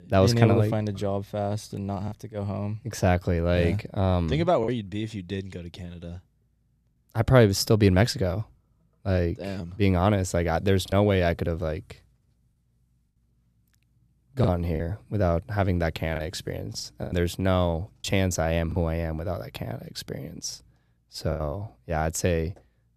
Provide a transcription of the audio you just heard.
that you was kind of like to find a job fast and not have to go home. Exactly. Like yeah. um, think about where you'd be if you didn't go to Canada. I'd probably still be in Mexico. Like Damn. being honest. Like I, there's no way I could have like gone here without having that Canada experience and there's no chance I am who I am without that Canada experience. So, yeah, I'd say